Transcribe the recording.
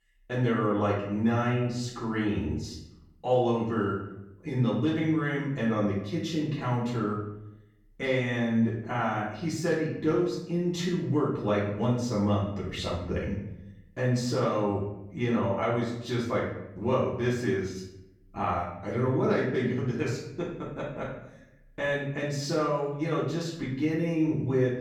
and there are like nine screens all over in the living room and on the kitchen counter. And uh, he said he goes into work like once a month or something. And so, you know, I was just like, whoa, this is, uh, I don't know what I think of this. And and so you know, just beginning with